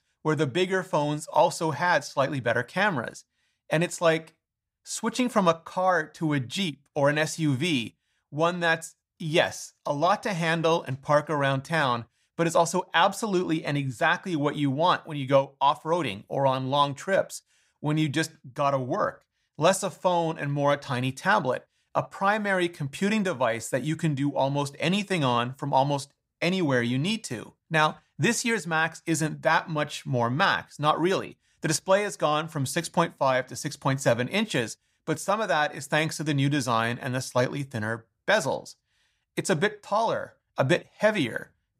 where the bigger phones also had slightly better cameras. And it's like switching from a car to a Jeep or an SUV, one that's, yes, a lot to handle and park around town. But it's also absolutely and exactly what you want when you go off roading or on long trips, when you just gotta work. Less a phone and more a tiny tablet. A primary computing device that you can do almost anything on from almost anywhere you need to. Now, this year's Max isn't that much more Max, not really. The display has gone from 6.5 to 6.7 inches, but some of that is thanks to the new design and the slightly thinner bezels. It's a bit taller, a bit heavier.